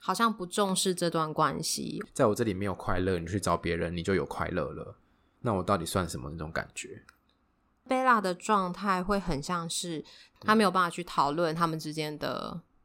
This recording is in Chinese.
好像不重视这段关系，在我这里没有快乐，你去找别人，你就有快乐了。那我到底算什么那种感觉？贝拉的状态会很像是他没有办法去讨论他们之间的